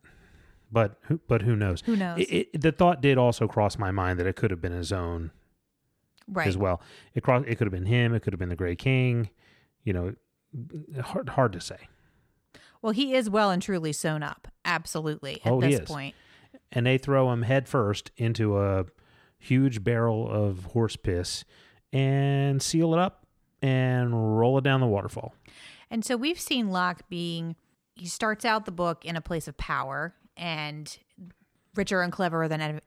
but who, but who knows who knows it, it, the thought did also cross my mind that it could have been his own right as well it, cross, it could have been him it could have been the gray king you know hard, hard to say well he is well and truly sewn up absolutely at oh, this he is. point. and they throw him headfirst into a huge barrel of horse piss and seal it up and roll it down the waterfall. and so we've seen locke being he starts out the book in a place of power and richer and cleverer than